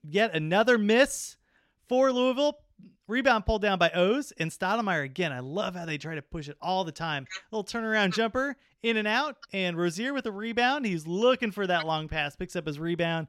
yet another miss for Louisville. Rebound pulled down by O's and Stoudemire again. I love how they try to push it all the time. Little turnaround jumper in and out, and Rozier with a rebound. He's looking for that long pass. Picks up his rebound.